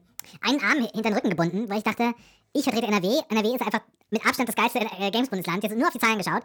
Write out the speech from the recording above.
einen Arm hinter den Rücken gebunden, weil ich dachte, ich vertrete NRW. NRW ist einfach... Mit Abstand das geilste Games-Bundesland. Jetzt nur auf die Zahlen geschaut.